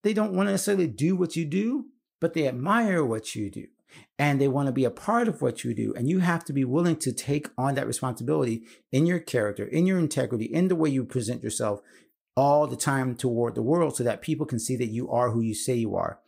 they don't want to necessarily do what you do, but they admire what you do. And they want to be a part of what you do. And you have to be willing to take on that responsibility in your character, in your integrity, in the way you present yourself all the time toward the world so that people can see that you are who you say you are.